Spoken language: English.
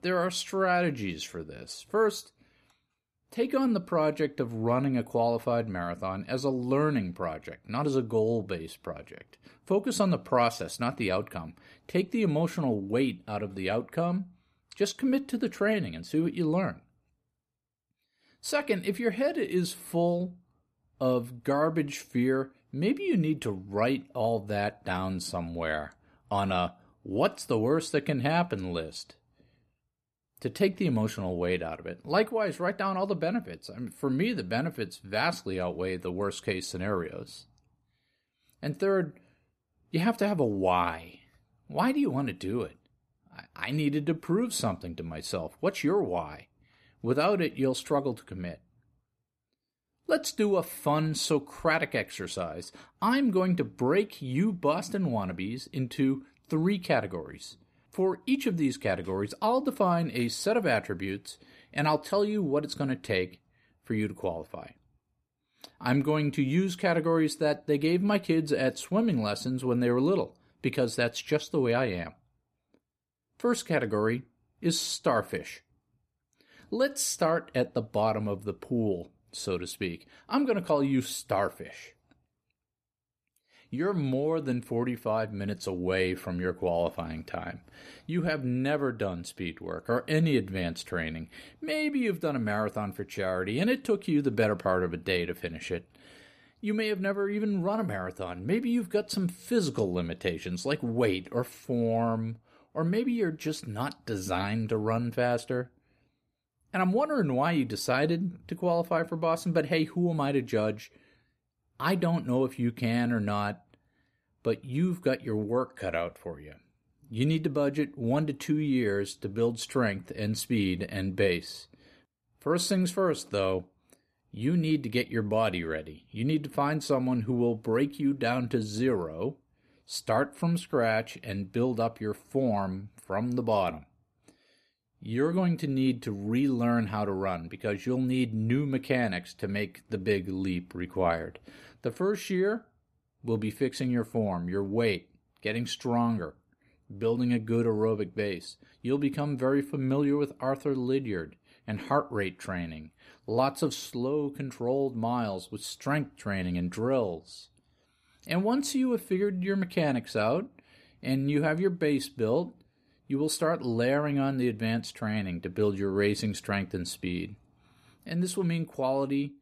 there are strategies for this. First, take on the project of running a qualified marathon as a learning project, not as a goal-based project. Focus on the process, not the outcome. Take the emotional weight out of the outcome, just commit to the training and see what you learn. Second, if your head is full of garbage fear, maybe you need to write all that down somewhere on a what's the worst that can happen list to take the emotional weight out of it. Likewise, write down all the benefits. I mean, for me, the benefits vastly outweigh the worst case scenarios. And third, you have to have a why. Why do you want to do it? i needed to prove something to myself what's your why without it you'll struggle to commit let's do a fun socratic exercise i'm going to break you bust and wannabes into three categories for each of these categories i'll define a set of attributes and i'll tell you what it's going to take for you to qualify i'm going to use categories that they gave my kids at swimming lessons when they were little because that's just the way i am First category is starfish. Let's start at the bottom of the pool, so to speak. I'm going to call you starfish. You're more than 45 minutes away from your qualifying time. You have never done speed work or any advanced training. Maybe you've done a marathon for charity and it took you the better part of a day to finish it. You may have never even run a marathon. Maybe you've got some physical limitations like weight or form. Or maybe you're just not designed to run faster. And I'm wondering why you decided to qualify for Boston, but hey, who am I to judge? I don't know if you can or not, but you've got your work cut out for you. You need to budget one to two years to build strength and speed and base. First things first, though, you need to get your body ready. You need to find someone who will break you down to zero. Start from scratch and build up your form from the bottom. You're going to need to relearn how to run because you'll need new mechanics to make the big leap required. The first year will be fixing your form, your weight, getting stronger, building a good aerobic base. You'll become very familiar with Arthur Lydiard and heart rate training. Lots of slow, controlled miles with strength training and drills. And once you have figured your mechanics out and you have your base built, you will start layering on the advanced training to build your racing strength and speed. And this will mean quality,